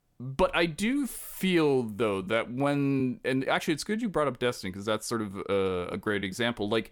but I do feel though that when and actually it's good you brought up Destiny because that's sort of a, a great example. Like